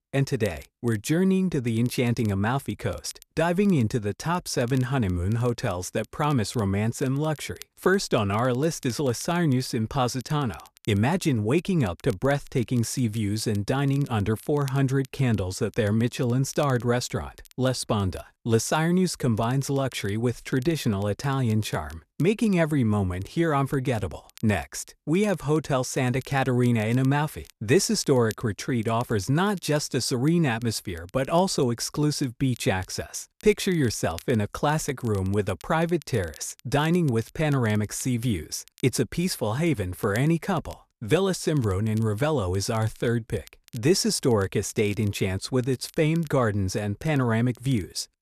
and today we're journeying to the enchanting Amalfi Coast, diving into the top 7 honeymoon hotels that promise romance and luxury. First on our list is La Sirenuse in Positano. Imagine waking up to breathtaking sea views and dining under 400 candles at their Michelin-starred restaurant. La Sponda, La Sirenuse combines luxury with traditional Italian charm, making every moment here unforgettable. Next, we have Hotel Santa Caterina in Amalfi. This historic retreat offers not just a serene atmosphere but also exclusive beach access. Picture yourself in a classic room with a private terrace, dining with panoramic sea views. It's a peaceful haven for any couple. Villa Cimbrone in Ravello is our third pick. This historic estate enchants with its famed gardens and panoramic views.